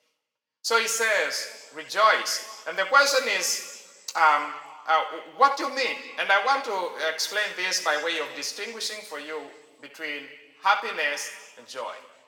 So he says, rejoice. And the question is, um, uh, what do you mean? And I want to explain this by way of distinguishing for you between happiness and joy.